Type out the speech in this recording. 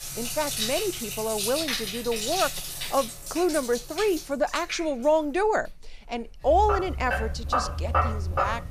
In fact, many people are willing to do the work of clue number three for the actual wrongdoer, and all in an effort to just get things back